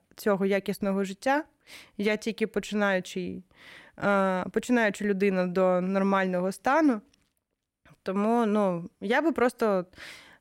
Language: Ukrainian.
цього якісного життя. Я тільки починаючи, починаючи людину до нормального стану. Тому ну, я би просто.